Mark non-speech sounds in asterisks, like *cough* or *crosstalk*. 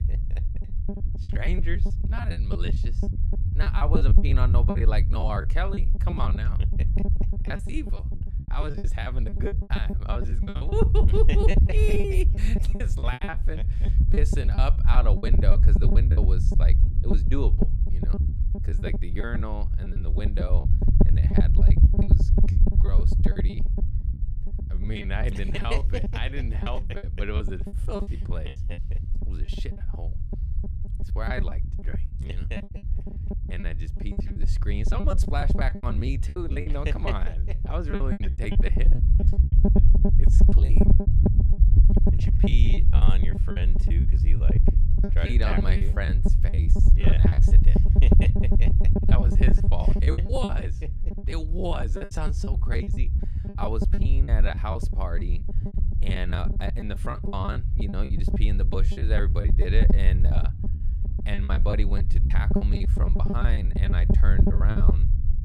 *laughs* Strangers, not in malicious. Now, I wasn't peeing on nobody like Noah Kelly. Come on now. *laughs* That's evil. I was just having a good time. I was just going, *laughs* *laughs* just laughing, pissing up out a window because the window was like, it was doable, you know, because like the urinal and then the window, and it had like it was gross, dirty. I mean, I didn't help it. I didn't help it, but it was a filthy place. It was a shithole. It's where I like to drink, you know. And I just pee through the screen. Someone splash back on me too. Like, you know, come on, I was willing to take the hit. It's clean. Didn't you pee on your friend too? Because he like. I peed on my friend's face on accident. *laughs* That was his fault. It was. *laughs* It was. That sounds so crazy. I was peeing at a house party, and uh, in the front lawn, you know, you just pee in the bushes. Everybody did it, and uh, and my buddy went to tackle me from behind, and I turned around,